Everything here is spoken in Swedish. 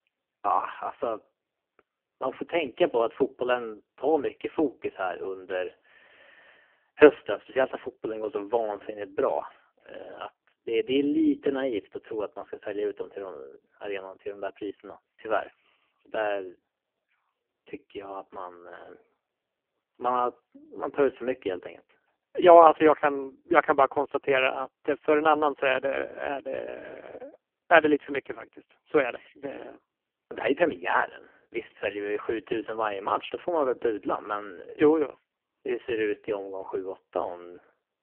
Ja, alltså, Man får tänka på att fotbollen tar mycket fokus här under hösten. Speciellt när fotbollen går så vansinnigt bra. att Det, det är lite naivt att tro att man ska sälja ut arenorna till de där priserna. Tyvärr. Så där tycker jag att man, man, har, man tar ut för mycket helt enkelt. Ja, alltså jag, kan, jag kan bara konstatera att för en annan så är det, är det, är det lite för mycket faktiskt. Så är det. Det, det här är ju premiären. Visst, säljer vi 7000 varje match, då får man väl pudla. Men jo, jo. hur ser det ut i omgång 7-8 om